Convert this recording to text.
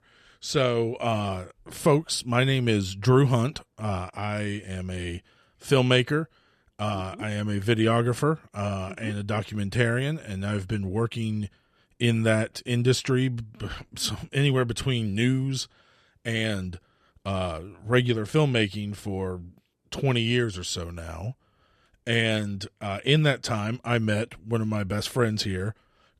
So, uh, folks, my name is Drew Hunt. Uh, I am a filmmaker. Uh, i am a videographer uh, mm-hmm. and a documentarian and i've been working in that industry b- mm-hmm. so anywhere between news and uh, regular filmmaking for 20 years or so now and uh, in that time i met one of my best friends here